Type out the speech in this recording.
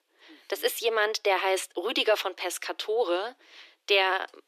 Das ist jemand, der heißt Rüdiger von Pescatore. Der